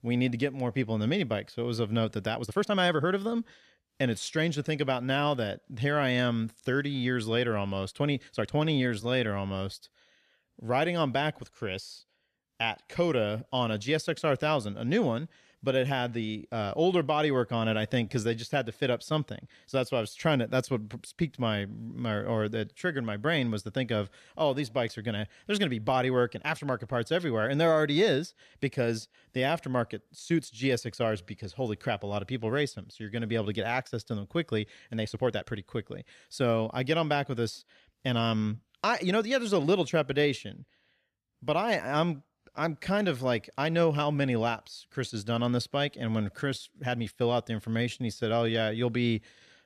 we need to get more people in the mini bike so it was of note that that was the first time I ever heard of them and it's strange to think about now that here I am thirty years later almost twenty sorry twenty years later almost riding on back with Chris at coda on a gsxr 1000 a new one but it had the uh, older bodywork on it i think because they just had to fit up something so that's what i was trying to that's what piqued my my or that triggered my brain was to think of oh these bikes are gonna there's gonna be bodywork and aftermarket parts everywhere and there already is because the aftermarket suits gsxr's because holy crap a lot of people race them so you're gonna be able to get access to them quickly and they support that pretty quickly so i get on back with this and i'm um, i you know yeah there's a little trepidation but I, I'm I'm kind of like I know how many laps Chris has done on this bike, and when Chris had me fill out the information, he said, "Oh yeah, you'll be